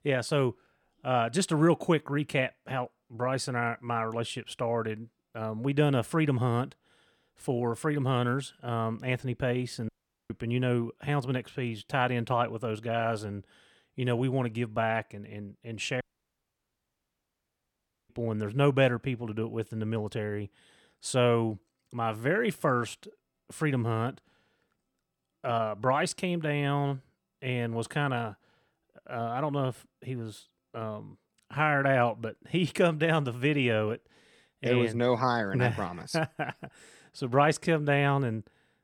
Yeah. So, uh, just a real quick recap how Bryce and I, my relationship started. Um, we done a freedom hunt for freedom hunters, um, Anthony Pace and group. And, you know, Houndsman XP's tied in tight with those guys. And, you know, we want to give back and, and, and share people. And there's no better people to do it with than the military. So, my very first freedom hunt. Uh, Bryce came down and was kind of, uh, I don't know if he was, um, hired out, but he come down to video it. It was no hiring, I promise. so Bryce came down and,